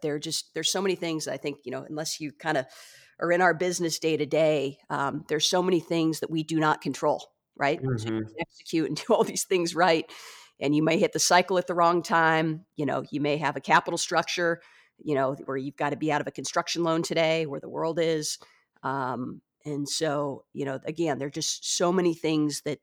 there are just, there's so many things that I think, you know, unless you kind of are in our business day to day, um, there's so many things that we do not control, right. Mm-hmm. Can execute and do all these things, right. And you may hit the cycle at the wrong time. You know, you may have a capital structure, you know, where you've got to be out of a construction loan today where the world is. Um, and so, you know, again, there are just so many things that,